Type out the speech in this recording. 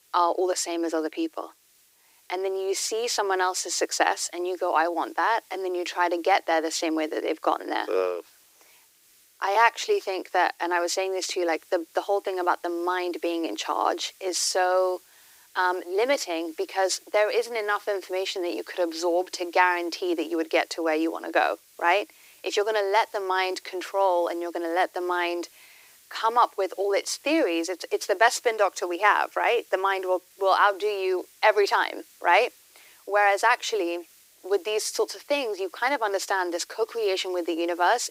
are all the same as other people. And then you see someone else's success and you go, I want that. And then you try to get there the same way that they've gotten there. Ugh. I actually think that, and I was saying this to you, like the, the whole thing about the mind being in charge is so. Um, limiting because there isn't enough information that you could absorb to guarantee that you would get to where you want to go. Right? If you're going to let the mind control and you're going to let the mind come up with all its theories, it's it's the best spin doctor we have. Right? The mind will will outdo you every time. Right? Whereas actually, with these sorts of things, you kind of understand this co-creation with the universe